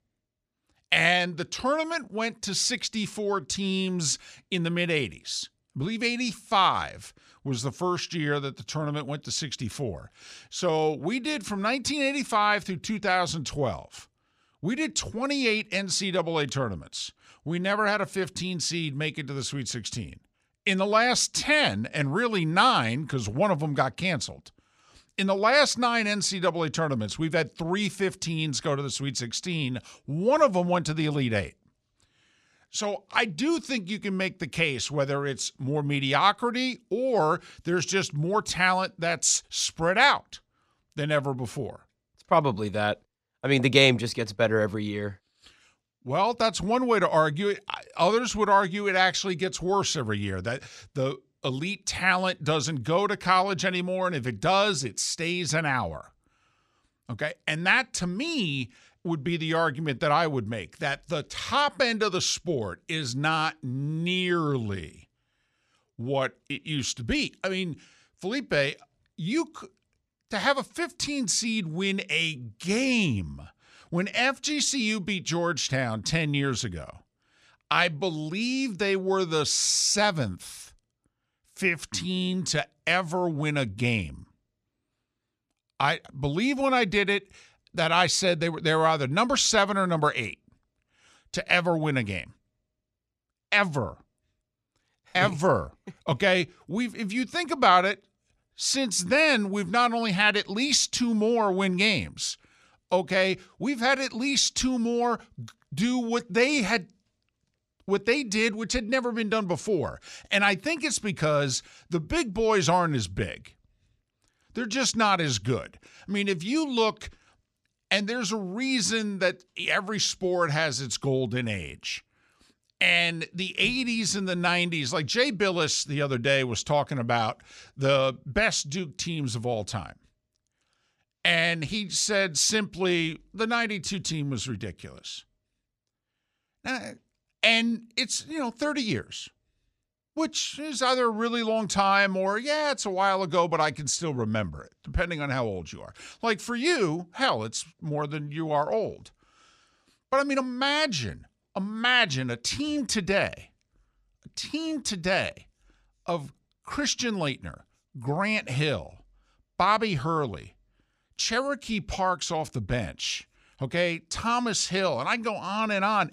And the tournament went to 64 teams in the mid 80s. I believe 85 was the first year that the tournament went to 64. So, we did from 1985 through 2012. We did 28 NCAA tournaments. We never had a 15 seed make it to the Sweet 16. In the last 10 and really 9 because one of them got canceled. In the last 9 NCAA tournaments, we've had 3 15s go to the Sweet 16. One of them went to the Elite 8 so i do think you can make the case whether it's more mediocrity or there's just more talent that's spread out than ever before it's probably that i mean the game just gets better every year well that's one way to argue it. others would argue it actually gets worse every year that the elite talent doesn't go to college anymore and if it does it stays an hour okay and that to me would be the argument that i would make that the top end of the sport is not nearly what it used to be i mean felipe you could, to have a 15 seed win a game when fgcu beat georgetown 10 years ago i believe they were the seventh 15 to ever win a game i believe when i did it that I said they were—they were either number seven or number eight to ever win a game, ever, ever. okay, we if you think about it, since then we've not only had at least two more win games, okay, we've had at least two more do what they had, what they did, which had never been done before. And I think it's because the big boys aren't as big; they're just not as good. I mean, if you look. And there's a reason that every sport has its golden age. And the 80s and the 90s, like Jay Billis the other day was talking about the best Duke teams of all time. And he said simply, the 92 team was ridiculous. And it's, you know, 30 years which is either a really long time or yeah it's a while ago but I can still remember it depending on how old you are like for you hell it's more than you are old but i mean imagine imagine a team today a team today of Christian Leitner Grant Hill Bobby Hurley Cherokee Parks off the bench okay Thomas Hill and i can go on and on